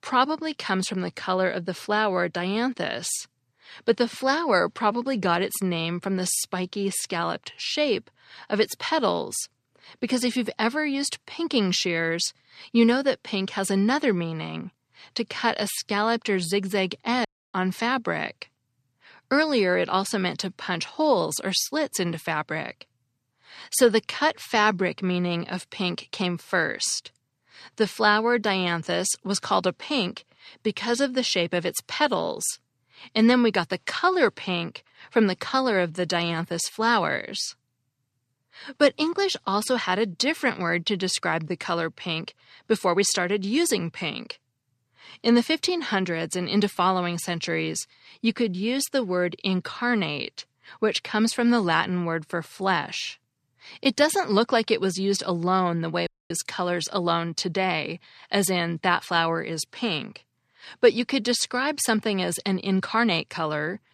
probably comes from the color of the flower Dianthus. But the flower probably got its name from the spiky scalloped shape of its petals. Because if you've ever used pinking shears, you know that pink has another meaning to cut a scalloped or zigzag edge on fabric. Earlier, it also meant to punch holes or slits into fabric. So the cut fabric meaning of pink came first. The flower dianthus was called a pink because of the shape of its petals. And then we got the color pink from the color of the dianthus flowers. But English also had a different word to describe the color pink before we started using pink. In the 1500s and into following centuries, you could use the word incarnate, which comes from the Latin word for flesh. It doesn't look like it was used alone the way use colors alone today, as in, that flower is pink. But you could describe something as an incarnate color,